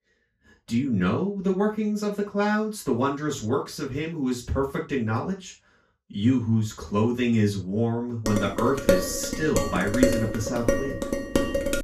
Do you know the workings of the clouds, the wondrous works of him who is perfect in knowledge? You whose clothing is warm when the earth is still by reason of the south wind?